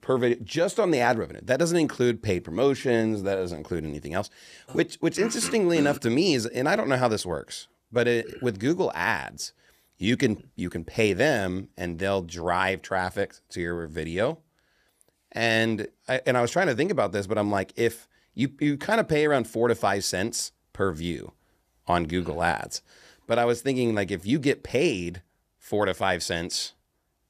per video just on the ad revenue. That doesn't include paid promotions. That doesn't include anything else. Which, which interestingly enough to me is, and I don't know how this works, but it, with Google Ads, you can you can pay them and they'll drive traffic to your video. And I, and I was trying to think about this, but I'm like, if you, you kind of pay around four to five cents. Per view on Google Ads. But I was thinking, like, if you get paid four to five cents,